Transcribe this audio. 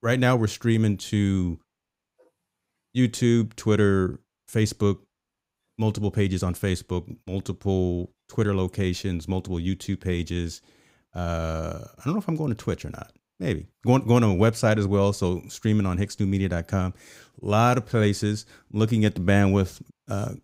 right now. We're streaming to YouTube, Twitter. Facebook, multiple pages on Facebook, multiple Twitter locations, multiple YouTube pages. Uh, I don't know if I'm going to Twitch or not. Maybe going going to a website as well. So streaming on HicksNewMedia.com. A lot of places. Looking at the bandwidth uh,